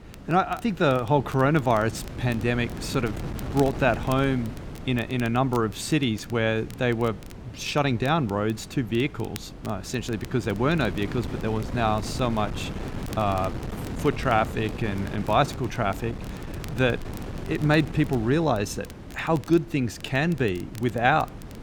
and i, I think the whole coronavirus pandemic sort of brought that home in a, in a number of cities where they were shutting down roads to vehicles uh, essentially because there were no vehicles but there was now so much uh, foot traffic and, and bicycle traffic that it made people realize that how good things can be without